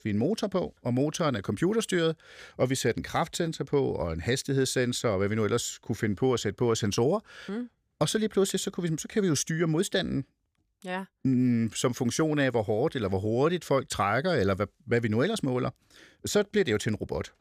vi en motor på, og motoren er computerstyret, og vi satte en kraftsensor på, og en hastighedssensor, og hvad vi nu ellers kunne finde på at sætte på, og sensorer. Mm. Og så lige pludselig, så, kunne vi, så kan vi jo styre modstanden. Ja. som funktion af, hvor hårdt eller hvor hurtigt folk trækker, eller hvad, hvad vi nu ellers måler, så bliver det jo til en robot.